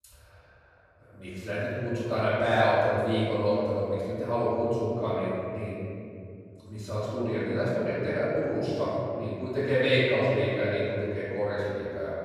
miksi näitä nyt kutsutaan, nämä pääottelut, viikonottelut, miksi nyt halu kutsua, niin, niin, missä on studiot, niin nämä studiot tehdään Turussa, niin kuin tekee Veikkausliika ja niin kuin tekee Korisliika ja